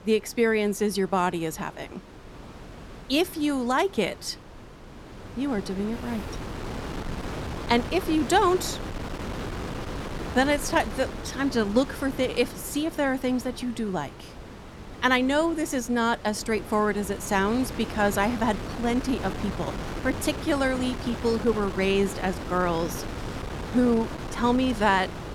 the experiences your body is having if you like it you are doing it right and if you don't then it's t- the, time to look for thi- if, see if there are things that you do like And I know this is not as straightforward as it sounds because I have had plenty of people, particularly people who were raised as girls, who tell me that